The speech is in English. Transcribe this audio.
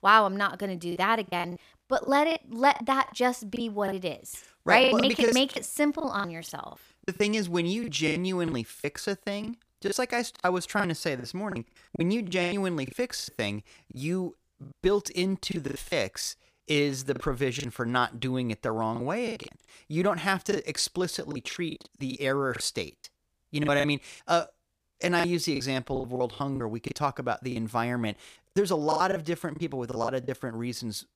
wow i'm not going to do that again but let it let that just be what it is right, right? Well, make because- it make it simple on yourself the thing is when you genuinely fix a thing just like I, st- I was trying to say this morning when you genuinely fix a thing you built into the fix is the provision for not doing it the wrong way again you don't have to explicitly treat the error state you know what i mean uh, and i use the example of world hunger we could talk about the environment there's a lot of different people with a lot of different reasons